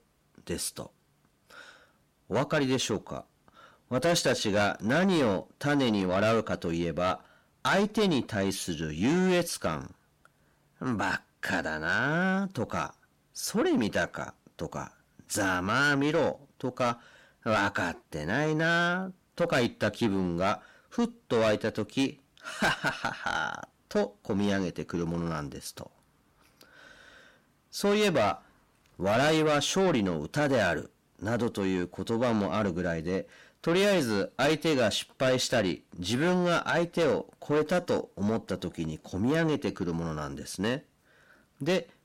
」ですとお分かりでしょうか私たちが何を種に笑うかといえば相手に対する優越感「ばっかだなぁ」とか「それ見たか」とかざま見ろ」とか「分かってないな」とか言った気分がふっと湧いた時「ハハハハ」と込み上げてくるものなんですとそういえば「笑いは勝利の歌である」などという言葉もあるぐらいでとりあえず相手が失敗したり自分が相手を超えたと思った時に込み上げてくるものなんですね。で